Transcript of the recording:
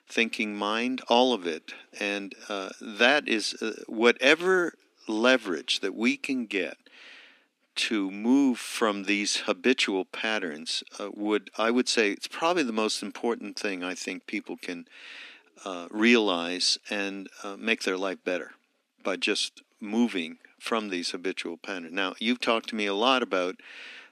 thinking mind, all of it. and uh, that is uh, whatever leverage that we can get to move from these habitual patterns uh, would, i would say, it's probably the most important thing i think people can uh, realize and uh, make their life better by just moving. From these habitual patterns. Now, you've talked to me a lot about